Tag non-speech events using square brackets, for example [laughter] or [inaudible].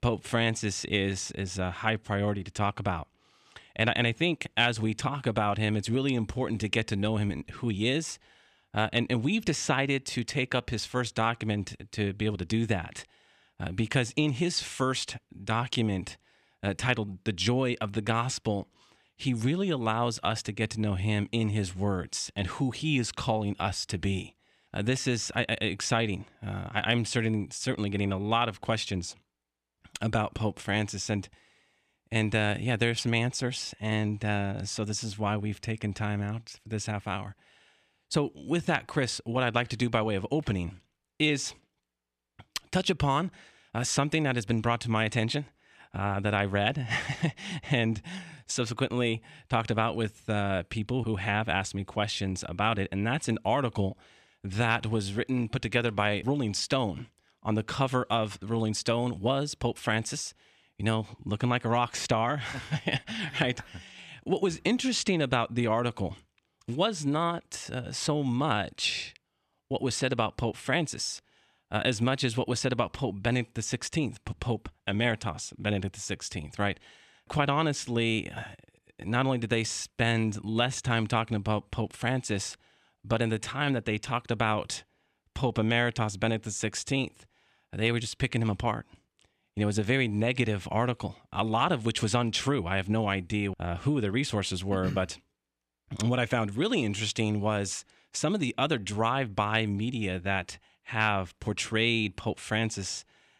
Pope Francis is is a high priority to talk about and i think as we talk about him it's really important to get to know him and who he is uh, and, and we've decided to take up his first document to be able to do that uh, because in his first document uh, titled the joy of the gospel he really allows us to get to know him in his words and who he is calling us to be uh, this is uh, exciting uh, i'm certain, certainly getting a lot of questions about pope francis and and uh, yeah, there's some answers. And uh, so this is why we've taken time out for this half hour. So, with that, Chris, what I'd like to do by way of opening is touch upon uh, something that has been brought to my attention uh, that I read [laughs] and subsequently talked about with uh, people who have asked me questions about it. And that's an article that was written, put together by Rolling Stone. On the cover of the Rolling Stone was Pope Francis. You know, looking like a rock star, [laughs] right? What was interesting about the article was not uh, so much what was said about Pope Francis uh, as much as what was said about Pope Benedict XVI, Pope Emeritus Benedict XVI, right? Quite honestly, not only did they spend less time talking about Pope Francis, but in the time that they talked about Pope Emeritus Benedict XVI, they were just picking him apart. You know, it was a very negative article a lot of which was untrue i have no idea uh, who the resources were but what i found really interesting was some of the other drive by media that have portrayed pope francis